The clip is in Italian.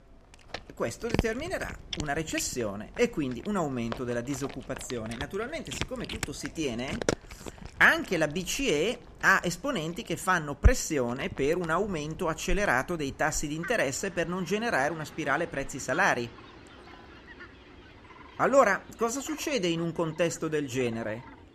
questo determinerà una recessione e quindi un aumento della disoccupazione. Naturalmente, siccome tutto si tiene, anche la BCE ha esponenti che fanno pressione per un aumento accelerato dei tassi di interesse per non generare una spirale prezzi-salari. Allora, cosa succede in un contesto del genere?